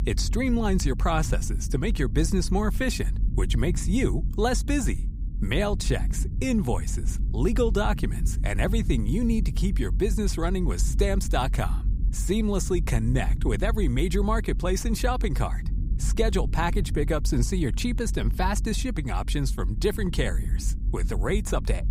It streamlines your processes to make your business more efficient, which makes you less busy. Mail checks, invoices, legal documents, and everything you need to keep your business running with Stamps.com seamlessly connect with every major marketplace and shopping cart. Schedule package pickups and see your cheapest and fastest shipping options from different carriers, with rates up to